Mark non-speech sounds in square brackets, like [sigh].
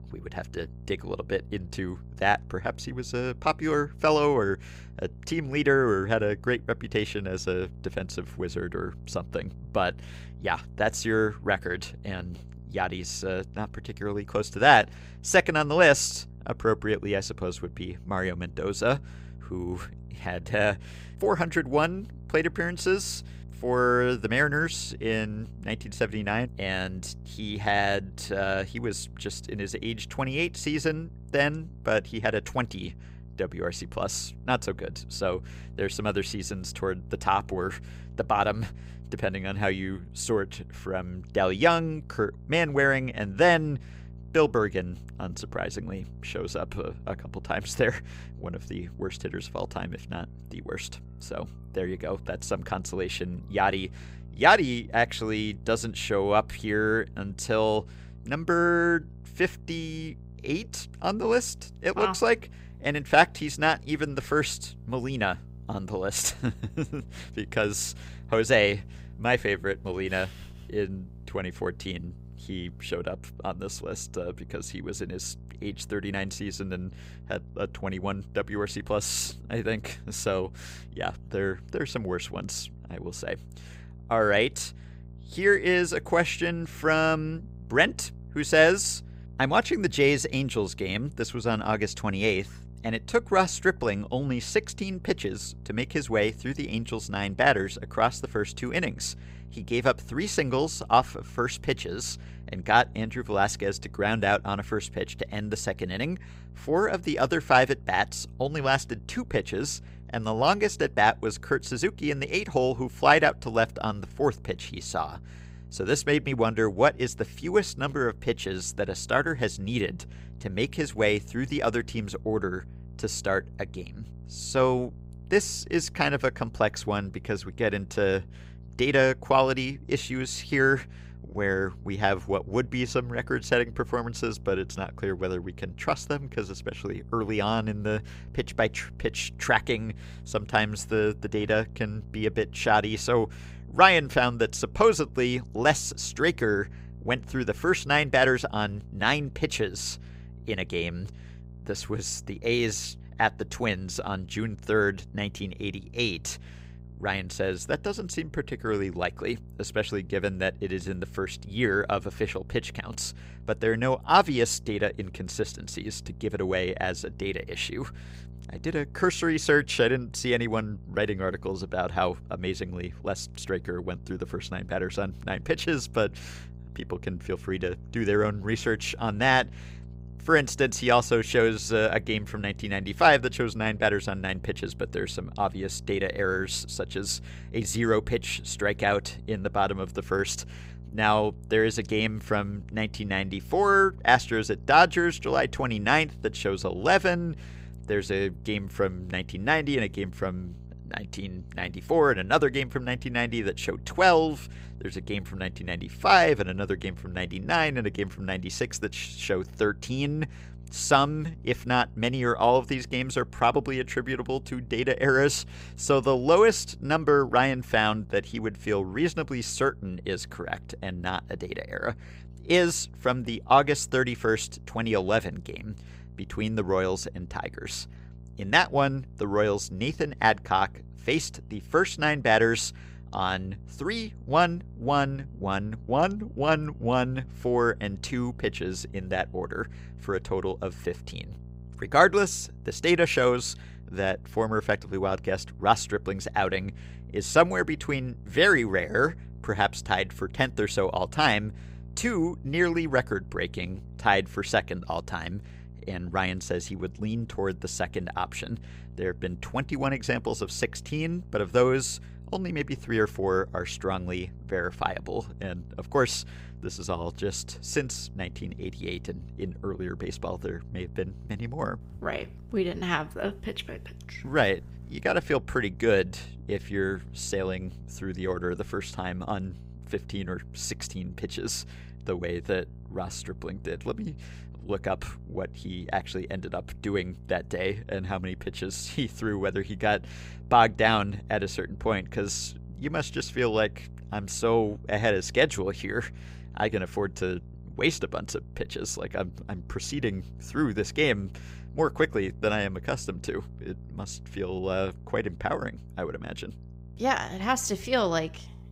we would have to dig a little bit into that perhaps he was a popular fellow or a team leader or had a great reputation as a defensive wizard or something but yeah that's your record and Yadi's uh, not particularly close to that second on the list appropriately i suppose would be Mario Mendoza who had uh, 401 Played appearances for the Mariners in 1979. And he had, uh, he was just in his age 28 season then, but he had a 20 WRC plus, not so good. So there's some other seasons toward the top or the bottom, depending on how you sort from Dal Young, Kurt Manwaring, and then Bill Bergen, unsurprisingly, shows up a, a couple times there. One of the worst hitters of all time, if not the worst. So there you go that's some consolation yadi yadi actually doesn't show up here until number 58 on the list it huh. looks like and in fact he's not even the first molina on the list [laughs] because jose my favorite molina in 2014 he showed up on this list uh, because he was in his age 39 season and had a 21 wrc plus i think so yeah there are some worse ones i will say all right here is a question from brent who says i'm watching the jay's angels game this was on august 28th and it took ross stripling only 16 pitches to make his way through the angels nine batters across the first two innings he gave up three singles off of first pitches and got Andrew Velasquez to ground out on a first pitch to end the second inning. Four of the other five at bats only lasted two pitches, and the longest at bat was Kurt Suzuki in the eight hole, who flied out to left on the fourth pitch he saw. So, this made me wonder what is the fewest number of pitches that a starter has needed to make his way through the other team's order to start a game? So, this is kind of a complex one because we get into. Data quality issues here where we have what would be some record setting performances, but it's not clear whether we can trust them because especially early on in the pitch by pitch tracking, sometimes the the data can be a bit shoddy. So Ryan found that supposedly Les Straker went through the first nine batters on nine pitches in a game. This was the a's at the twins on June third, nineteen eighty eight ryan says that doesn't seem particularly likely especially given that it is in the first year of official pitch counts but there are no obvious data inconsistencies to give it away as a data issue i did a cursory search i didn't see anyone writing articles about how amazingly les striker went through the first nine batters on nine pitches but people can feel free to do their own research on that for instance, he also shows a game from 1995 that shows nine batters on nine pitches, but there's some obvious data errors, such as a zero pitch strikeout in the bottom of the first. Now, there is a game from 1994, Astros at Dodgers, July 29th, that shows 11. There's a game from 1990 and a game from 1994 and another game from 1990 that show 12. There's a game from 1995 and another game from 99 and a game from 96 that show 13. Some, if not many or all of these games are probably attributable to data errors. So the lowest number Ryan found that he would feel reasonably certain is correct and not a data error, is from the August 31st, 2011 game between the Royals and Tigers. In that one, the Royals' Nathan Adcock faced the first nine batters on three, one, one, one, one, one, one, four, and two pitches in that order for a total of 15. Regardless, this data shows that former effectively wild guest Ross Stripling's outing is somewhere between very rare, perhaps tied for 10th or so all time, to nearly record breaking, tied for second all time. And Ryan says he would lean toward the second option. There have been 21 examples of 16, but of those, only maybe three or four are strongly verifiable. And of course, this is all just since 1988. And in earlier baseball, there may have been many more. Right. We didn't have the pitch by pitch. Right. You got to feel pretty good if you're sailing through the order the first time on 15 or 16 pitches. The way that Ross Stripling did. Let me look up what he actually ended up doing that day and how many pitches he threw. Whether he got bogged down at a certain point, because you must just feel like I'm so ahead of schedule here, I can afford to waste a bunch of pitches. Like I'm, I'm proceeding through this game more quickly than I am accustomed to. It must feel uh, quite empowering, I would imagine. Yeah, it has to feel like